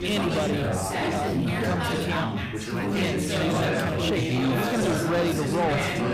anybody uh, comes to camp. In you know in that kind of shape he he's going to be ready to roll